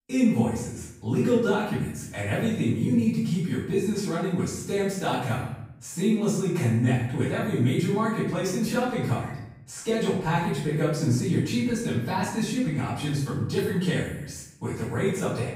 invoices, legal documents, and everything you need to keep your business running with Stamps.com seamlessly connect with every major marketplace and shopping cart. Schedule package pickups and see your cheapest and fastest shipping options from different carriers. With rates up to